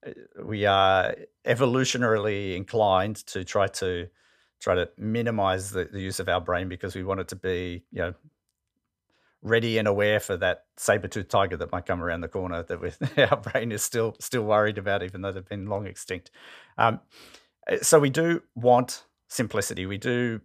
we are evolutionarily inclined to try to try to minimize the, the use of our brain because we want it to be, you know, ready and aware for that saber toothed tiger that might come around the corner that we, our brain is still still worried about, even though they've been long extinct. Um, so we do want. Simplicity. We do.